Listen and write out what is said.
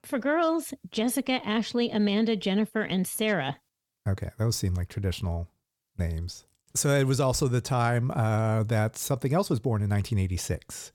for girls jessica ashley amanda jennifer and sarah okay those seem like traditional names so it was also the time uh, that something else was born in 1986.